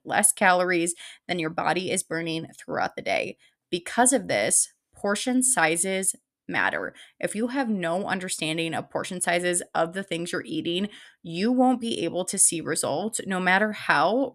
less calories than your body is burning throughout the day. Because of this, portion sizes. Matter. If you have no understanding of portion sizes of the things you're eating, you won't be able to see results no matter how,